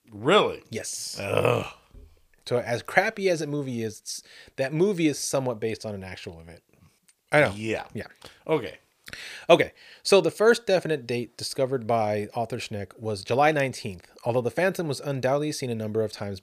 Really? Yes. Ugh. So, as crappy as a movie is, it's, that movie is somewhat based on an actual event. I know. Yeah. Yeah. Okay. Okay. So, the first definite date discovered by Arthur Schneck was July 19th, although the Phantom was undoubtedly seen a number of times